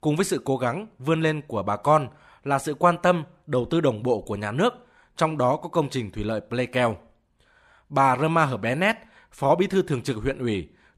cùng với sự cố gắng vươn lên của bà con, là sự quan tâm, đầu tư đồng bộ của nhà nước, trong đó có công trình thủy lợi Pleikel. Bà Roma Hở Bé Nét, Phó Bí thư Thường trực huyện ủy,